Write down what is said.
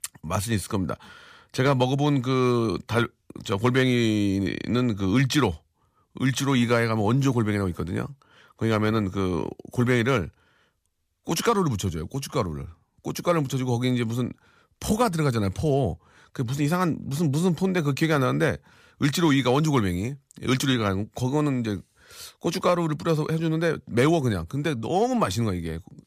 맛은 있을 겁니다. 제가 먹어본 그, 달, 저 골뱅이는 그, 을지로. 을지로 이가에 가면 원조골뱅이라고 있거든요. 거기 가면은, 그, 골뱅이를, 고춧가루를 붙여줘요, 고춧가루를. 고춧가루를 붙여주고, 거기 이제 무슨, 포가 들어가잖아요, 포. 그 무슨 이상한, 무슨, 무슨 포인데, 그 기억이 안 나는데, 을지로이가 원주골뱅이. 을지로이가 아니고, 는 이제, 고춧가루를 뿌려서 해주는데, 매워, 그냥. 근데 너무 맛있는 거야, 이게.